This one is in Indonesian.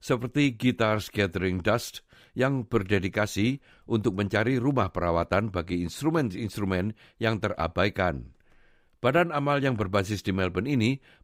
seperti Guitar Scattering Dust yang berdedikasi untuk mencari rumah perawatan bagi instrumen-instrumen yang terabaikan. Badan amal yang berbasis di Melbourne ini